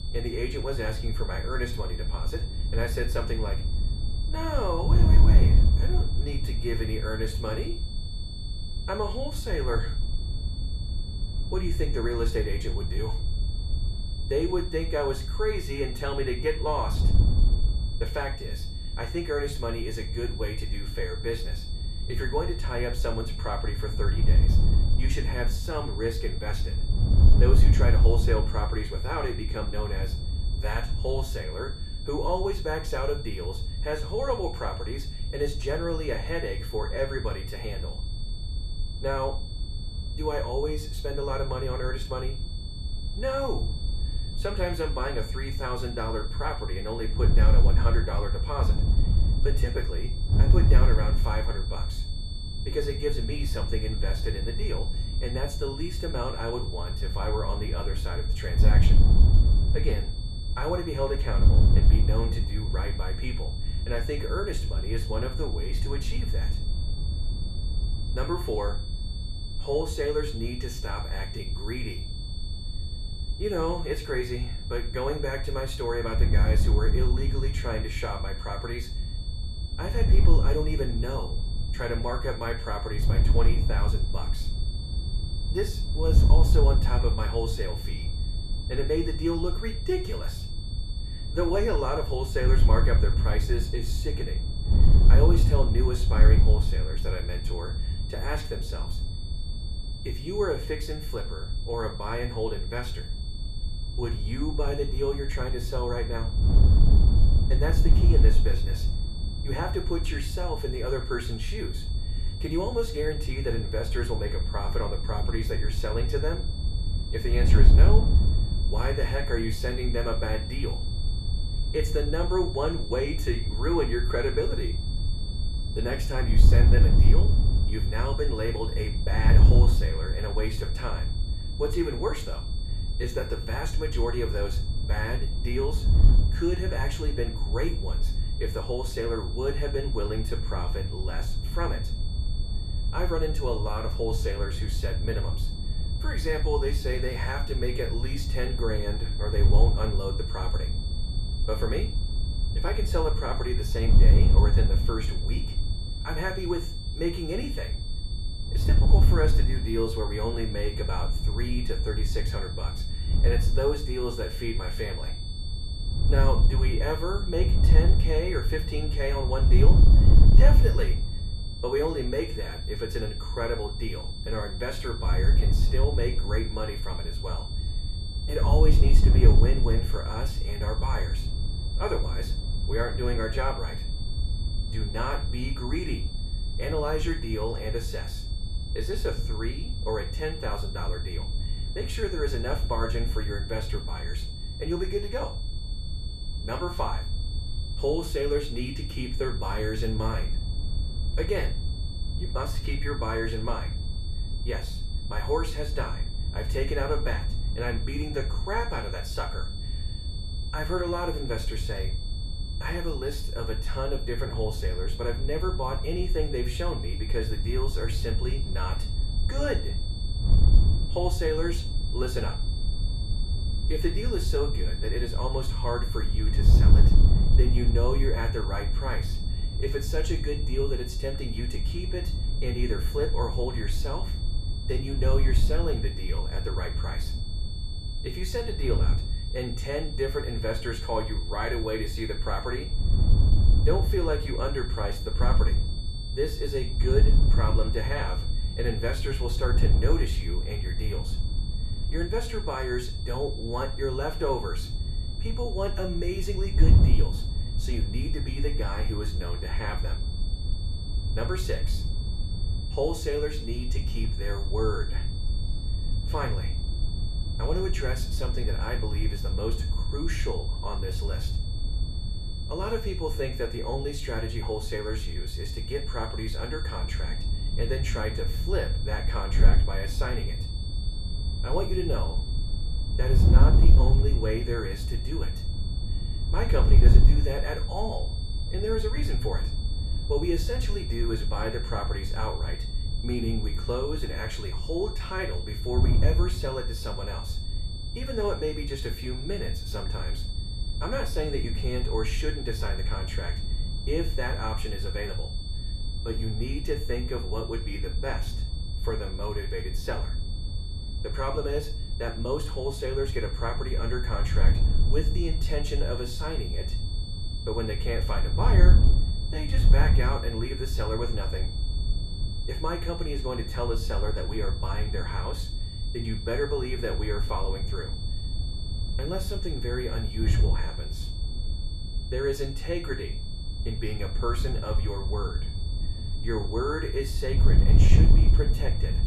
And the agent was asking for my earnest money deposit, and I said something like, No, wait, wait, wait. I don't need to give any earnest money. I'm a wholesaler. What do you think the real estate agent would do? They would think I was crazy and tell me to get lost. The fact is, I think earnest money is a good way to do fair business. If you're going to tie up someone's property for 30 days, you should have some risk invested. Those who try to wholesale properties without it become known as that wholesaler who always backs out of deals, has horrible properties, and is generally a headache for everybody to handle. Now, do I always spend a lot of money on earnest money? No! Sometimes I'm buying a $3,000 property and only put down a $100 deposit, but typically, I put down around $500. Bucks. Because it gives me something invested in the deal, and that's the least amount I would want if I were on the other side of the transaction. Again, I want to be held accountable and be known to do right by people, and I think earnest money is one of the ways to achieve that. Number four, wholesalers need to stop acting greedy. You know, it's crazy, but going back to my story about the guys who were illegally trying to shop my properties, I've had people I don't even know try to mark up my properties by 20,000 bucks. This was also on top of my wholesale fee, and it made the deal look ridiculous. The way a lot of wholesalers mark up their prices is sickening. I always tell new aspiring wholesalers that I mentor to ask themselves, if you were a fix and flipper or a buy and hold investor, would you buy the deal you're trying to sell right now? And that's the key in this business. You have to put yourself in the other person's shoes. Can you almost guarantee that investors will make a profit on the properties that you're selling to them? If the answer is no, why the heck are you sending them a bad deal? It's the number one way to ruin your credibility. The next time you send them a deal, you've now been labeled a bad wholesaler and a waste of time. What's even worse, though, is that the vast majority of those bad deals could have actually been great ones if the wholesaler would have been willing to profit less from it i've run into a lot of wholesalers who set minimums for example they say they have to make at least 10 grand or they won't unload the property but for me if i can sell a property the same day or within the first week i'm happy with making anything it's typical for us to do deals where we only make about 3 to 3600 bucks and it's those deals that feed my family now, do we ever make 10k or 15k on one deal? Definitely. But we only make that if it's an incredible deal and our investor buyer can still make great money from it as well. It always needs to be a win-win for us and our buyers. Otherwise, we aren't doing our job right. Do not be greedy. Analyze your deal and assess. Is this a 3 or a $10,000 deal? Make sure there is enough margin for your investor buyers and you'll be good to go. Number five, wholesalers need to keep their buyers in mind. Again, you must keep your buyers in mind. Yes, my horse has died. I've taken out a bat, and I'm beating the crap out of that sucker. I've heard a lot of investors say, I have a list of a ton of different wholesalers, but I've never bought anything they've shown me because the deals are simply not good. Wholesalers, listen up. If the deal is so good that it is almost hard for you to sell it, then you know you're at the right price. If it's such a good deal that it's tempting you to keep it and either flip or hold yourself, then you know you're selling the deal at the right price. If you send a deal out and 10 different investors call you right away to see the property, don't feel like you underpriced the property. This is a good problem to have, and investors will start to notice you and your deals. Your investor buyers don't want your leftovers. People want amazingly good deals, so you need to be the guy who is known to have them. Number six, wholesalers need to keep their word. Finally, I want to address something that I believe is the most crucial on this list. A lot of people think that the only strategy wholesalers use is to get properties under contract and then try to flip that contract by assigning it. I want you to know that is not the only way there is to do it. My company doesn't do that at all, and there is a reason for it. What we essentially do is buy the properties outright, meaning we close and actually hold title before we ever sell it to someone else, even though it may be just a few minutes sometimes. I'm not saying that you can't or shouldn't assign the contract if that option is available, but you need to think of what would be the best for the motivated seller. The problem is that most wholesalers get a property under contract with the intention of assigning it but when they can't find a buyer they just back out and leave the seller with nothing. If my company is going to tell a seller that we are buying their house then you better believe that we are following through. Unless something very unusual happens. There is integrity in being a person of your word. Your word is sacred and should be protected.